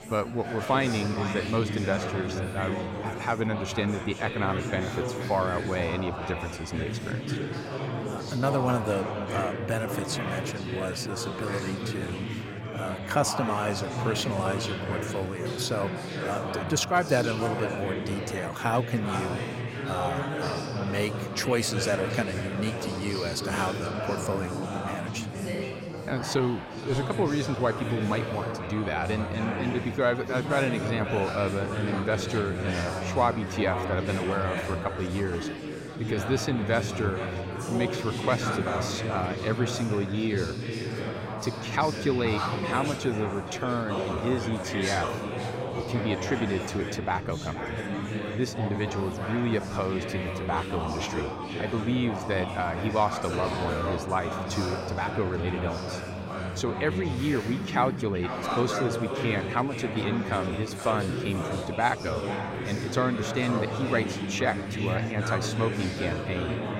But what we're finding is that most investors uh, have an understanding that the economic benefits far outweigh any of the differences in the experience. Uh, another one of the uh, benefits you mentioned was this ability to uh, customize or personalize your portfolio. So, uh, d- describe that in a little bit more detail. How can you uh, uh, make choices that are kind of unique to you as to how the portfolio will be managed? And so, there's a couple of reasons why people might want to do that. And, and, and to be clear, I've, I've got an example of a, an investor in a Schwab ETF that I've been aware of for a couple of years because this investor makes requests of us uh, every single year to calculate how much of the return in his ETF it can be attributed to a tobacco company. This individual is really opposed to the tobacco industry. I believe that uh, he lost a loved one in his life to tobacco related illness. So every year we calculate as closely as we can how much of the income in his fund came from tobacco and it's our understanding that he writes a check to an anti-smoking campaign.